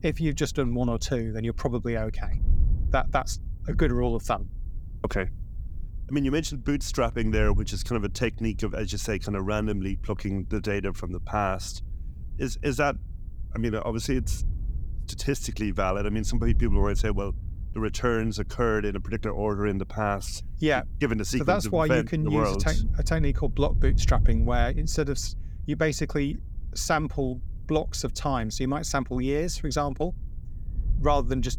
if you've just done one or two then you're probably okay that that's a good rule of thumb okay. I mean you mentioned bootstrapping there which is kind of a technique of as you say kind of randomly plucking the data from the past is is that i mean obviously it's statistically valid i mean some people might say well the returns occurred in a particular order in the past yeah given the sequence but that's the why you can use a, te- a technique called block bootstrapping where instead of you basically sample blocks of time so you might sample years for example rather than